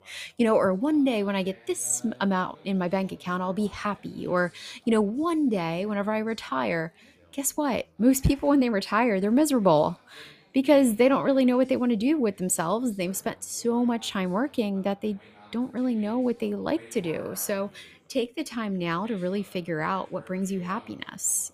you know, or one day when I get this amount in my bank account, I'll be happy, or you know, one day whenever I retire, guess what? Most people, when they retire, they're miserable because they don't really know what they want to do with themselves. They've spent so much time working that they don't really know what they like to do. So, take the time now to really figure out what brings you happiness,